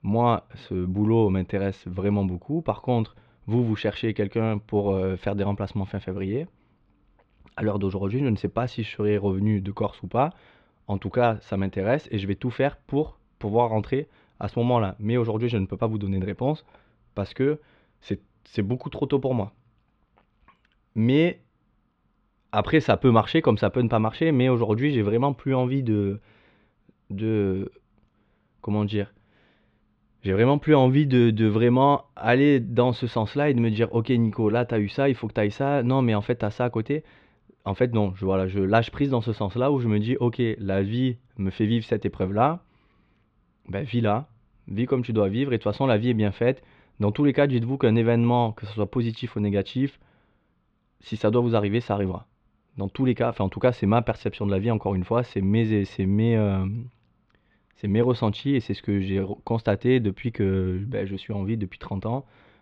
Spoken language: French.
moi, ce boulot m'intéresse vraiment beaucoup, par contre. Vous vous cherchez quelqu'un pour euh, faire des remplacements fin février À l'heure d'aujourd'hui, je ne sais pas si je serai revenu de Corse ou pas. En tout cas, ça m'intéresse et je vais tout faire pour pouvoir rentrer à ce moment-là. Mais aujourd'hui, je ne peux pas vous donner de réponse parce que c'est, c'est beaucoup trop tôt pour moi. Mais après, ça peut marcher comme ça peut ne pas marcher. Mais aujourd'hui, j'ai vraiment plus envie de de comment dire. J'ai vraiment plus envie de, de vraiment aller dans ce sens là et de me dire ok nico là t'as eu ça il faut que t'ailles ça non mais en fait t'as ça à côté en fait non je, voilà, je lâche prise dans ce sens là où je me dis ok la vie me fait vivre cette épreuve là ben vis là vis comme tu dois vivre et de toute façon la vie est bien faite dans tous les cas dites vous qu'un événement que ce soit positif ou négatif si ça doit vous arriver ça arrivera dans tous les cas enfin en tout cas c'est ma perception de la vie encore une fois c'est mes c'est mes euh c'est mes ressentis et c'est ce que j'ai constaté depuis que ben, je suis en vie depuis 30 ans